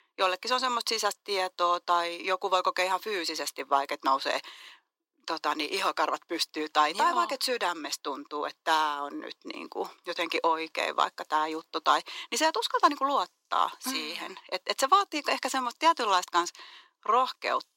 jollekin se on semmoista sisäistä tietoa tai joku voi kokea ihan fyysisesti vaikka, että nousee tota, niin ihokarvat pystyy tai, Joo. tai vaikka että sydämessä tuntuu, että tämä on nyt niin kuin jotenkin oikein vaikka tämä juttu tai, niin se ei uskalta niin kuin luottaa hmm. siihen, että et se vaatii ehkä semmoista tietynlaista kans